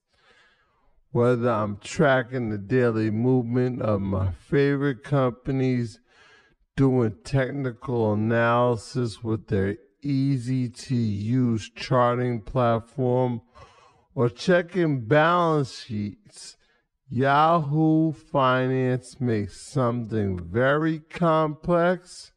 Whether I'm tracking the daily movement of my favorite companies, doing technical analysis with their easy to use charting platform, or checking balance sheets, Yahoo Finance makes something very complex,